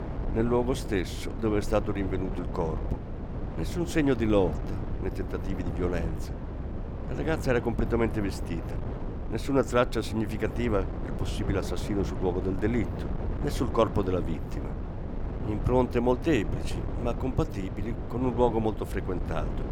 nel luogo stesso dove è stato rinvenuto il corpo. Nessun segno di lotta né tentativi di violenza. La ragazza era completamente vestita. Nessuna traccia significativa del possibile assassino sul luogo del delitto, né sul corpo della vittima. Impronte molteplici, ma compatibili con un luogo molto frequentato.